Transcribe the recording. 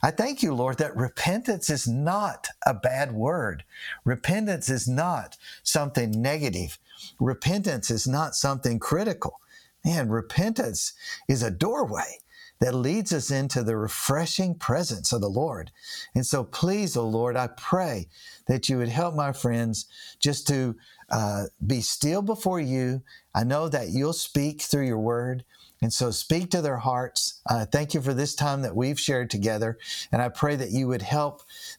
i thank you lord that repentance is not a bad word repentance is not something negative repentance is not something critical and repentance is a doorway that leads us into the refreshing presence of the lord and so please o oh lord i pray that you would help my friends just to uh, be still before you i know that you'll speak through your word. And so speak to their hearts. Uh, thank you for this time that we've shared together. And I pray that you would help